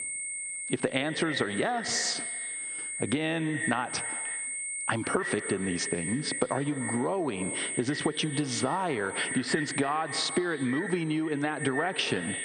If the answers are yes, again, not I'm perfect in these things, but are you growing? Is this what you desire? Do you sense God's Spirit moving you in that direction?